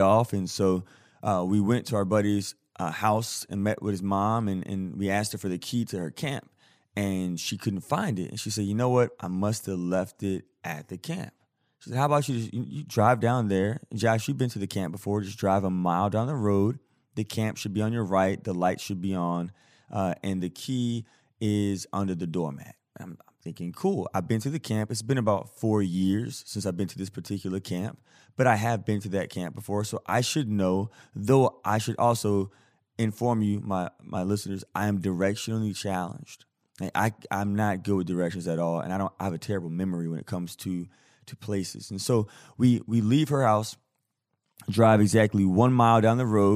off. And so, uh, we went to our buddy's uh, house and met with his mom. And, and we asked her for the key to her camp. And she couldn't find it. And she said, You know what? I must have left it at the camp. She said, How about you, just, you, you drive down there? Josh, you've been to the camp before. Just drive a mile down the road. The camp should be on your right, the light should be on, uh, and the key is under the doormat. I'm, Thinking, cool. I've been to the camp. It's been about four years since I've been to this particular camp, but I have been to that camp before. So I should know, though I should also inform you, my my listeners, I am directionally challenged. I, I, I'm not good with directions at all, and I don't I have a terrible memory when it comes to to places. And so we, we leave her house, drive exactly one mile down the